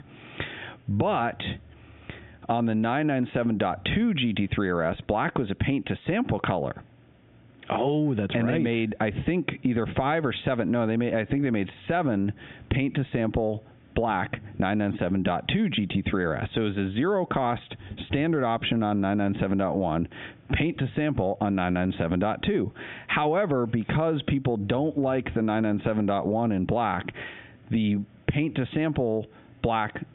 but on the 997.2 gt3rs black was a paint to sample color oh that's and right and they made i think either five or seven no they made i think they made seven paint to sample Black 997.2 GT3RS. So it's a zero cost standard option on 997.1, paint to sample on 997.2. However, because people don't like the 997.1 in black, the paint to sample black